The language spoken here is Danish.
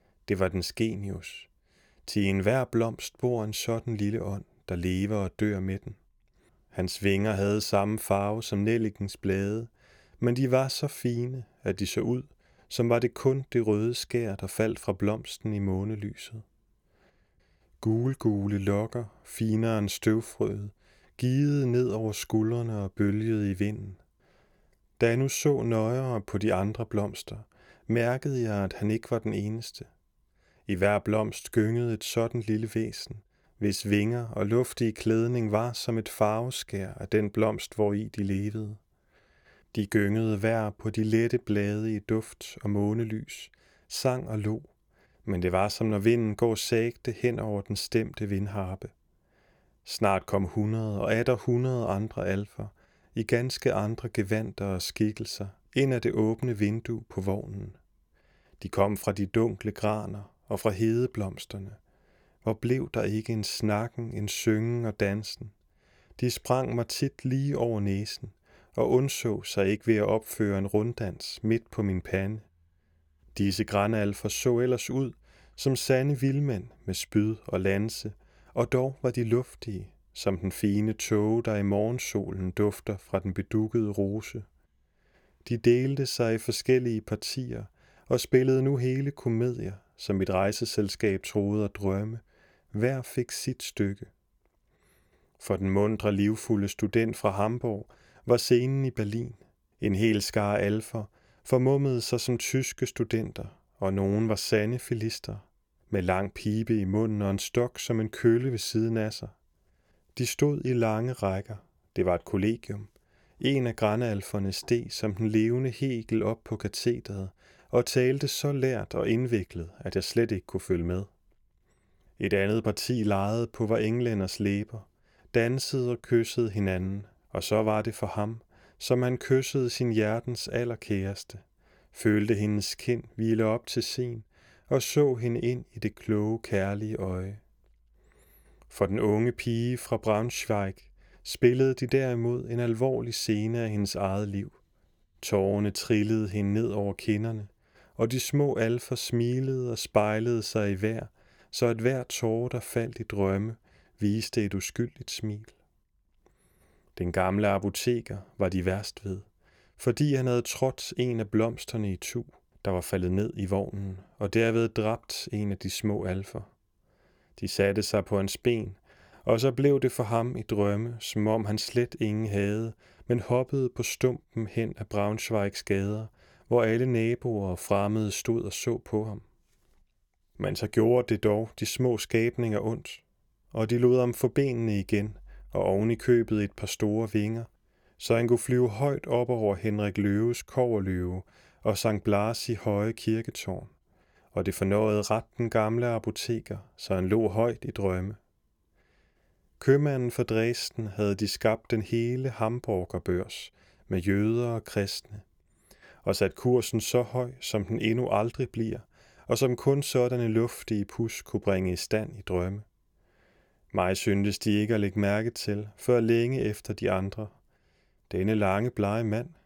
Det var den skenius. Til enhver blomst bor en sådan lille ånd der lever og dør med den. Hans vinger havde samme farve som nellikens blade, men de var så fine, at de så ud, som var det kun det røde skær, der faldt fra blomsten i månelyset. Gule gule lokker, finere end støvfrøet, givede ned over skuldrene og bølgede i vinden. Da jeg nu så nøjere på de andre blomster, mærkede jeg, at han ikke var den eneste. I hver blomst gyngede et sådan lille væsen, hvis vinger og luftige klædning var som et farveskær af den blomst, hvor i de levede. De gyngede hver på de lette blade i duft og månelys, sang og lo, men det var som når vinden går sagte hen over den stemte vindharpe. Snart kom hundrede og adder hundrede andre alfer i ganske andre gevanter og skikkelser ind af det åbne vindue på vognen. De kom fra de dunkle graner og fra hedeblomsterne, og blev der ikke en snakken, en syngen og dansen. De sprang mig tit lige over næsen, og undså sig ikke ved at opføre en runddans midt på min pande. Disse grænalfer så ellers ud som sande vildmænd med spyd og lance, og dog var de luftige, som den fine tåge, der i morgensolen dufter fra den bedukkede rose. De delte sig i forskellige partier, og spillede nu hele komedier, som mit rejseselskab troede at drømme, hver fik sit stykke. For den mundre, livfulde student fra Hamburg var scenen i Berlin. En hel skar alfer formummede sig som tyske studenter, og nogen var sande filister. Med lang pipe i munden og en stok som en kølle ved siden af sig. De stod i lange rækker. Det var et kollegium. En af grænne steg som den levende hegel op på kathedret og talte så lært og indviklet, at jeg slet ikke kunne følge med. Et andet parti legede på hvor englænders læber, dansede og kyssede hinanden, og så var det for ham, som han kyssede sin hjertens allerkæreste, følte hendes kind hvile op til sin, og så hende ind i det kloge, kærlige øje. For den unge pige fra Braunschweig spillede de derimod en alvorlig scene af hendes eget liv. Tårerne trillede hende ned over kinderne, og de små alfer smilede og spejlede sig i hver, så at hver tåre, der faldt i drømme, viste et uskyldigt smil. Den gamle apoteker var de værst ved, fordi han havde trådt en af blomsterne i tu, der var faldet ned i vognen, og derved dræbt en af de små alfer. De satte sig på hans ben, og så blev det for ham i drømme, som om han slet ingen havde, men hoppede på stumpen hen af Braunschweigs gader, hvor alle naboer og fremmede stod og så på ham. Men så gjorde det dog de små skabninger ondt, og de lod om forbenene igen og oven købet et par store vinger, så han kunne flyve højt op over Henrik Løves koverløve og sang Blas i høje kirketårn, og det fornøjede ret den gamle apoteker, så han lå højt i drømme. Købmanden for Dresden havde de skabt den hele hamburgerbørs med jøder og kristne, og sat kursen så høj, som den endnu aldrig bliver, og som kun sådan en luftig pus kunne bringe i stand i drømme. Mig syntes de ikke at lægge mærke til, før længe efter de andre. Denne lange, blege mand,